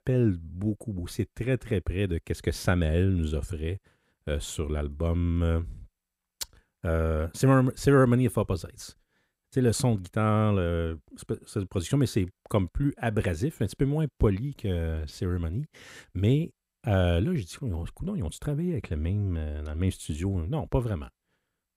beaucoup, c'est très très près de ce que Samael nous offrait euh, sur l'album euh, Ceremony of Opposites ». Tu sais, le son de guitare, cette c'est production, mais c'est comme plus abrasif, un petit peu moins poli que Ceremony. Mais euh, là, j'ai dit, ils ont, non, ils ont dû travailler avec le travaillé dans le même studio Non, pas vraiment. Euh,